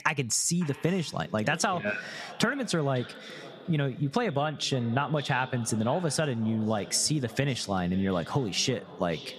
I can see the finish line like that's how yeah. tournaments are like you know, you play a bunch and not much happens, and then all of a sudden you like see the finish line, and you're like, "Holy shit!" Like,